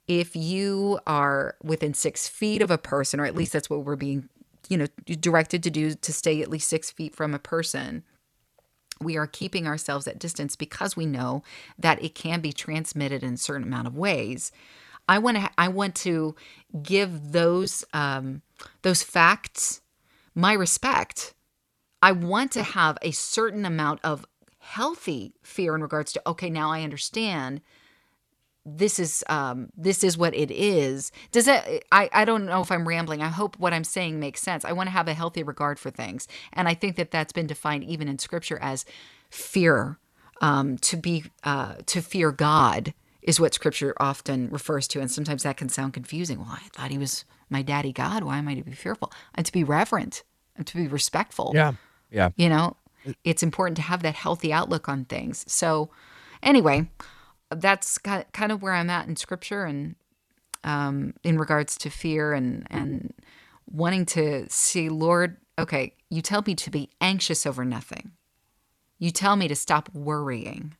if you are within six feet of a person or at least that's what we're being you know directed to do to stay at least six feet from a person we are keeping ourselves at distance because we know that it can be transmitted in a certain amount of ways I want to ha- I want to give those um, those facts my respect I want to have a certain amount of healthy fear in regards to okay now I understand this is um, this is what it is does it, I, I don't know if I'm rambling I hope what I'm saying makes sense I want to have a healthy regard for things and I think that that's been defined even in Scripture as fear um, to be uh, to fear God is what Scripture often refers to, and sometimes that can sound confusing. Well, I thought he was my daddy God. Why am I to be fearful and to be reverent and to be respectful? Yeah, yeah. You know, it's important to have that healthy outlook on things. So, anyway, that's got, kind of where I'm at in Scripture and um in regards to fear and and mm-hmm. wanting to see Lord. Okay, you tell me to be anxious over nothing. You tell me to stop worrying.